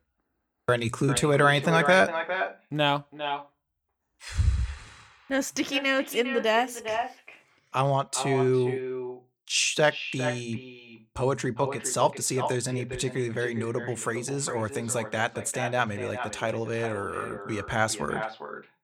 Or Any clue to it or anything like that? No. No sticky notes in the desk. I want to check the poetry book itself to see if there's any particularly very notable phrases or things like that that stand out maybe like the title of it or be a password